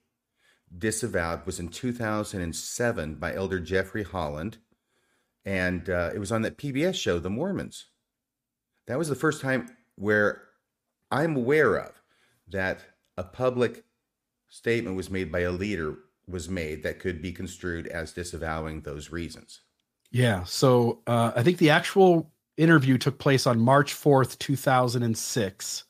disavowed was in 2007 by Elder Jeffrey Holland, and uh, it was on that PBS show, The Mormons. That was the first time where. I'm aware of that a public statement was made by a leader was made that could be construed as disavowing those reasons. Yeah, so uh, I think the actual interview took place on March fourth, two thousand and